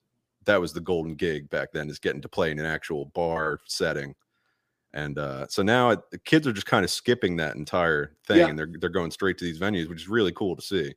that was the golden gig back then is getting to play in an actual bar setting. And uh, so now it, the kids are just kind of skipping that entire thing yeah. and they're, they're going straight to these venues, which is really cool to see.